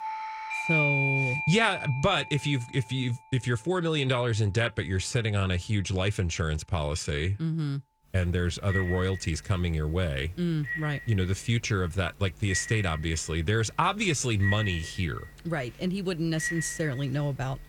So Yeah, but if you've if you if you're four million dollars in debt but you're sitting on a huge life insurance policy. Mm-hmm. And there's other royalties coming your way. Mm, right. You know, the future of that, like the estate, obviously, there's obviously money here. Right. And he wouldn't necessarily know about